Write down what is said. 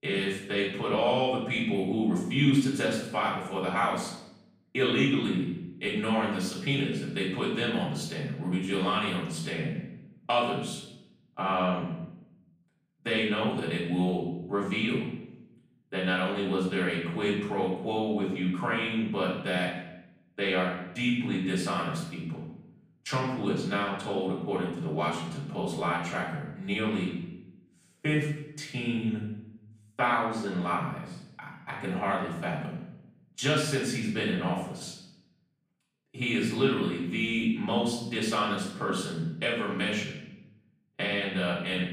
if they put all the people who refused to testify before the House illegally ignoring the subpoenas, if they put them on the stand, Rudy Giuliani on the stand, others, um, they know that it will reveal that not only was there a quid pro quo with Ukraine, but that they are deeply dishonest people. Trump, who has now told, according to the Washington Post lie tracker, nearly 15,000 lies, I can hardly fathom, just since he's been in office. He is literally the most dishonest person ever measured. And, uh, and